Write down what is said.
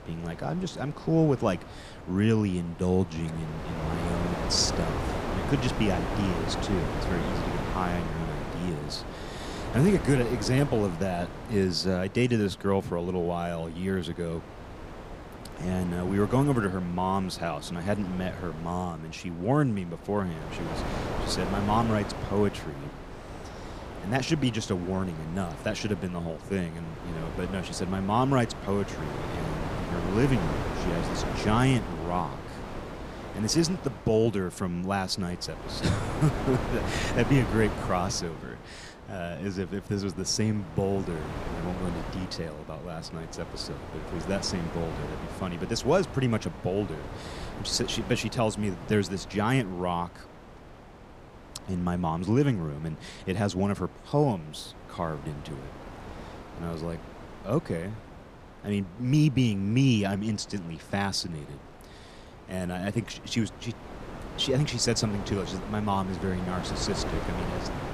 being like I'm just I'm cool with like really indulging in in my own stuff, and it could just be ideas too. It's very easy to get high on your own ideas, and I think a good example of that is uh, I dated this girl for a little while years ago and uh, we were going over to her mom's house and i hadn't met her mom and she warned me beforehand she was she said my mom writes poetry and that should be just a warning enough that should have been the whole thing and you know but no she said my mom writes poetry and in her living room she has this giant rock and this isn't the boulder from last night's episode. that'd be a great crossover. Uh, as if, if this was the same boulder. I won't go into detail about last night's episode, but if it was that same boulder, that'd be funny. But this was pretty much a boulder. And she said she but she tells me that there's this giant rock in my mom's living room, and it has one of her poems carved into it. And I was like, okay. I mean, me being me, I'm instantly fascinated. And I think she was she, she. I think she said something too. Like she said, My mom is very narcissistic. I mean, as